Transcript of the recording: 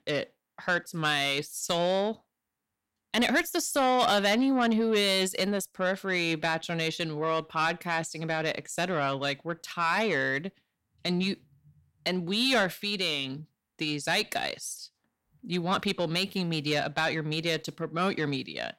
it hurts my soul. And it hurts the soul of anyone who is in this periphery bachelor nation world podcasting about it etc. like we're tired and you and we are feeding the zeitgeist. You want people making media about your media to promote your media.